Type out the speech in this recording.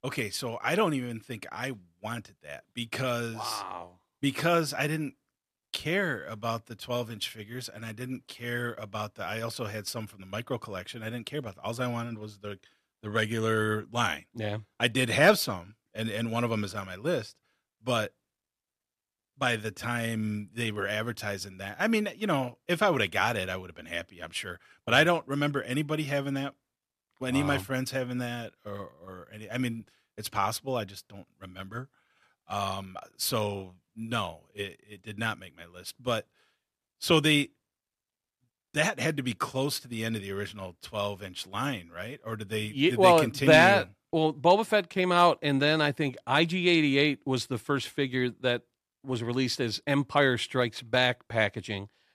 okay so i don't even think i wanted that because wow. because i didn't care about the 12-inch figures and i didn't care about the i also had some from the micro collection i didn't care about the all i wanted was the, the regular line yeah i did have some and and one of them is on my list but by the time they were advertising that. I mean, you know, if I would have got it, I would have been happy, I'm sure. But I don't remember anybody having that. Any uh, of my friends having that or or any I mean, it's possible. I just don't remember. Um, so no, it it did not make my list. But so they that had to be close to the end of the original twelve inch line, right? Or did they, yeah, did well, they continue that well Boba Fett came out and then I think I G eighty eight was the first figure that was released as empire strikes back packaging